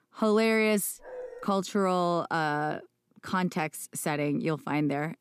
Hilarious cultural uh, context setting you'll find there